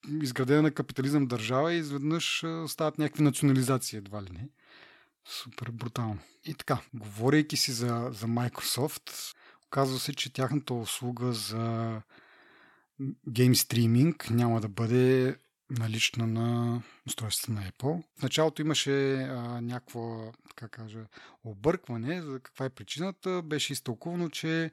изградена на капитализъм държава и изведнъж стават някакви национализации едва ли не. Супер брутално. И така, говорейки си за, за Microsoft, оказва се, че тяхната услуга за гейм стриминг няма да бъде налична на устройство на Apple. В началото имаше някакво, кажа, объркване за каква е причината. Беше изтълкувано, че